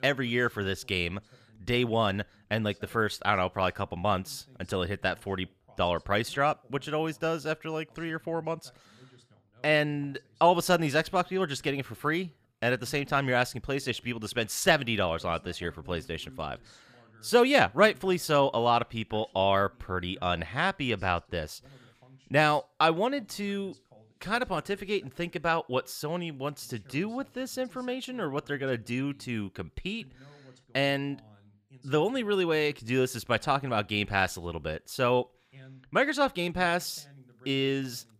every year for this game. Day one, and like the first, I don't know, probably a couple months until it hit that $40 price drop, which it always does after like three or four months. And all of a sudden, these Xbox people are just getting it for free. And at the same time, you're asking PlayStation people to spend $70 on it this year for PlayStation 5. So, yeah, rightfully so, a lot of people are pretty unhappy about this. Now, I wanted to kind of pontificate and think about what Sony wants to do with this information or what they're going to do to compete. And the only really way I could do this is by talking about Game Pass a little bit. So, Microsoft Game Pass is